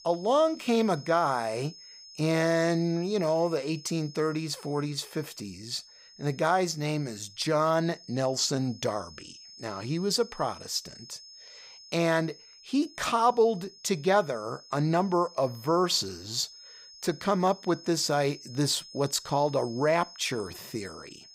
along came a guy, in you know the 1830s, 40s, 50s, and the guy's name is John Nelson Darby. Now he was a Protestant, and he cobbled together a number of verses to come up with this I, this what's called a rapture theory,